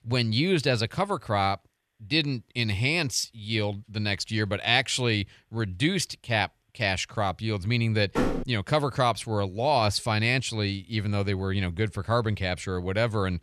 when used as a cover crop didn't enhance yield the next year but actually reduced cap cash crop yields meaning that you know cover crops were a loss financially even though they were you know good for carbon capture or whatever and